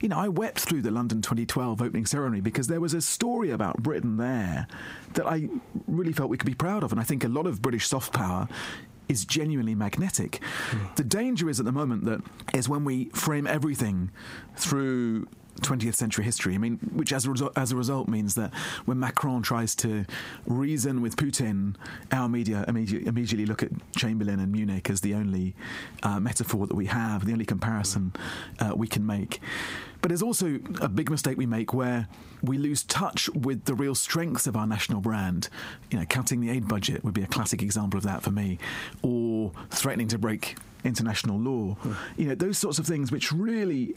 you know I wept through the London two thousand and twelve opening ceremony because there was a story about Britain there that I really felt we could be proud of, and I think a lot of British soft power. Is genuinely magnetic, the danger is at the moment that is when we frame everything through twentieth century history I mean which as a, result, as a result means that when macron tries to reason with Putin, our media immediately, immediately look at Chamberlain and Munich as the only uh, metaphor that we have the only comparison uh, we can make but there 's also a big mistake we make where we lose touch with the real strengths of our national brand, you know cutting the aid budget would be a classic example of that for me. Or threatening to break international law you know those sorts of things which really